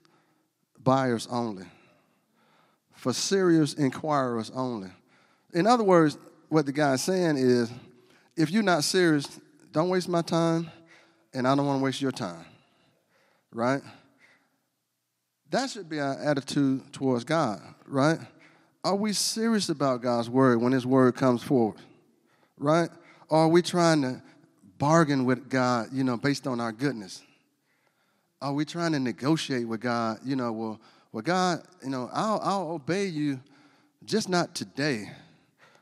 buyers only." For serious inquirers only. In other words, what the guy is saying is if you're not serious, don't waste my time, and I don't wanna waste your time, right? That should be our attitude towards God, right? Are we serious about God's word when His word comes forth, right? Are we trying to bargain with God, you know, based on our goodness? Are we trying to negotiate with God, you know, well, well god you know I'll, I'll obey you just not today